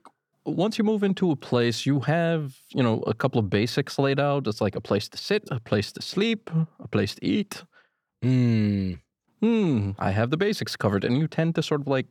Once you move into a place, you have, you know, a couple of basics laid out. It's like a place to sit, a place to sleep, a place to eat. Mmm. Mm, I have the basics covered. And you tend to sort of